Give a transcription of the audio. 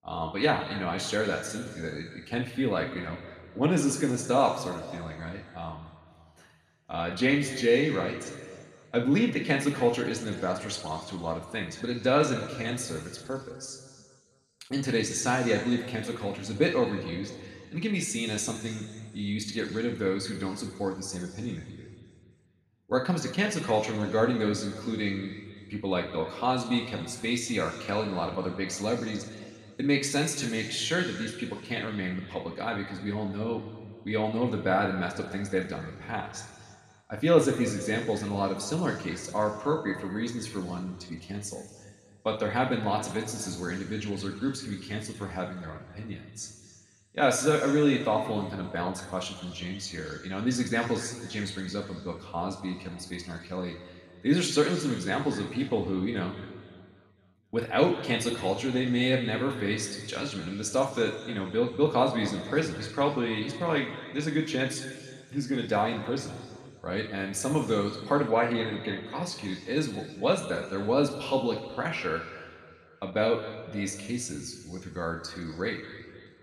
Um, but, yeah, you know, I share that sympathy that it, it can feel like, you know, when is this going to stop sort of feeling, right? Um, uh, James J. writes, I believe that cancel culture isn't the best response to a lot of things, but it does and can serve its purpose. In today's society, I believe cancel culture is a bit overused and it can be seen as something you use to get rid of those who don't support the same opinion of you. Where it comes to cancel culture, and regarding those including people like Bill Cosby, Kevin Spacey, R. Kelly, and a lot of other big celebrities, it makes sense to make sure that these people can't remain in the public eye because we all know we all know of the bad and messed up things they've done in the past. I feel as if these examples and a lot of similar cases are appropriate for reasons for one to be canceled, but there have been lots of instances where individuals or groups can be canceled for having their own opinions. Yeah, this is a really thoughtful and kind of balanced question from James here. You know, and these examples James brings up of Bill Cosby, Kevin Spacey, and R. Kelly, these are certainly some examples of people who, you know, without cancel culture, they may have never faced judgment. And the stuff that you know, Bill Bill Cosby is in prison. He's probably he's probably there's a good chance he's going to die in prison. Right, and some of those part of why he ended up getting prosecuted is was that there was public pressure about these cases with regard to rape.